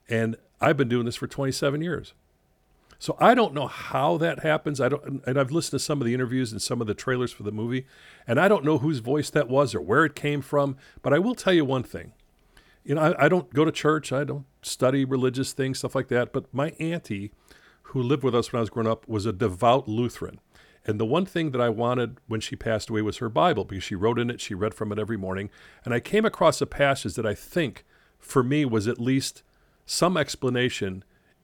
and I've been doing this for 27 years so i don't know how that happens i don't and i've listened to some of the interviews and some of the trailers for the movie and i don't know whose voice that was or where it came from but i will tell you one thing you know I, I don't go to church i don't study religious things stuff like that but my auntie who lived with us when i was growing up was a devout lutheran and the one thing that i wanted when she passed away was her bible because she wrote in it she read from it every morning and i came across a passage that i think for me was at least some explanation